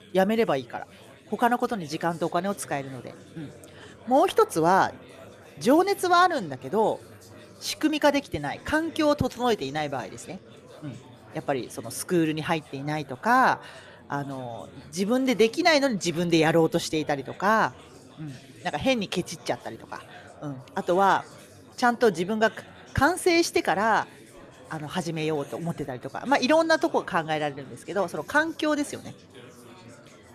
やめればいいから。他のことに時間とお金を使えるので。うん。もう一つは、情熱はあるんだけど、仕組み化できてない。環境を整えていない場合ですね。うん。やっぱりそのスクールに入っていないとか、あの、自分でできないのに自分でやろうとしていたりとか、うん。なんか変にケチっちゃったりとか。うん。あとは、ちゃんと自分が完成してから、あの始めようと思ってたりとか、まあ、いろんなとこ考えられるんですけど、その環境ですよね